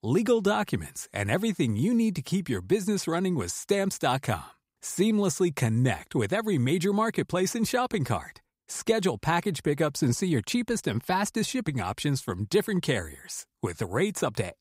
legal documents, and everything you need to keep your business running with Stamps.com seamlessly connect with every major marketplace and shopping cart. Schedule package pickups and see your cheapest and fastest shipping options from different carriers with rates up to